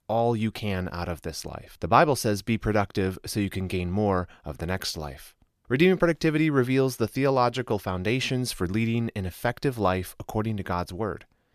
all you can out of this life. The Bible says be productive so you can gain more of the next life. Redeeming Productivity reveals the theological foundations for leading an effective life according to God's word.